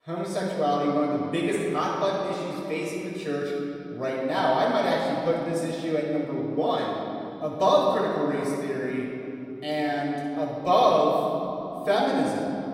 homosexuality, one of the biggest hot button issues facing the church right now? I might actually put this issue at number one above critical race theory and above feminism.